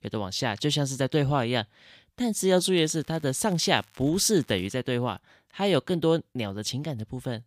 有的往下，就像是在对话一样。但是要注意的是，它的上下不是等于在对话，它有更多鸟的情感的部分